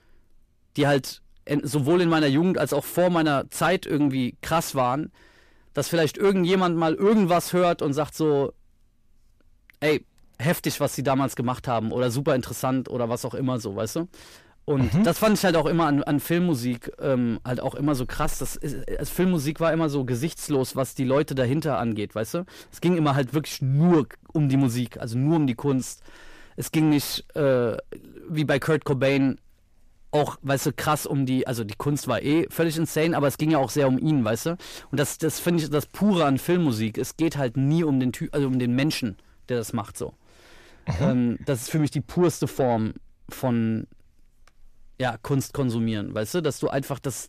die halt sowohl in meiner Jugend als auch vor meiner Zeit irgendwie krass waren, dass vielleicht irgendjemand mal irgendwas hört und sagt so, ey. Heftig, was sie damals gemacht haben, oder super interessant, oder was auch immer, so weißt du. Und mhm. das fand ich halt auch immer an, an Filmmusik ähm, halt auch immer so krass. Das ist, also Filmmusik war immer so gesichtslos, was die Leute dahinter angeht, weißt du. Es ging immer halt wirklich nur um die Musik, also nur um die Kunst. Es ging nicht äh, wie bei Kurt Cobain auch, weißt du, krass um die, also die Kunst war eh völlig insane, aber es ging ja auch sehr um ihn, weißt du. Und das, das finde ich das Pure an Filmmusik. Es geht halt nie um den Typ, also um den Menschen, der das macht, so. Mhm. Ähm, das ist für mich die purste Form von ja, Kunst konsumieren, weißt du? Dass du einfach das,